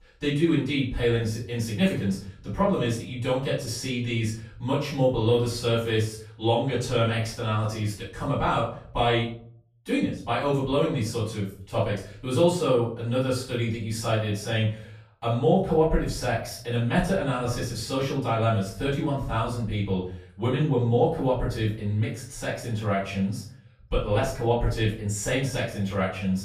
they do indeed pale in insignificance the problem is that you don't get to see these much more below the surface longer term externalities that come about by Doing this by overblowing these sorts of topics. There was also another study that you cited saying a more cooperative sex in a meta analysis of social dilemmas, 31,000 people, women were more cooperative in mixed sex interactions, but less cooperative in same sex interactions.